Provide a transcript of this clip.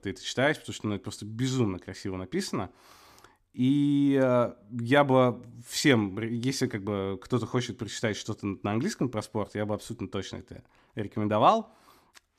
ты это читаешь, потому что оно ну, это просто безумно красиво написано. И я бы всем, если как бы, кто-то хочет прочитать что-то на английском про спорт, я бы абсолютно точно это рекомендовал.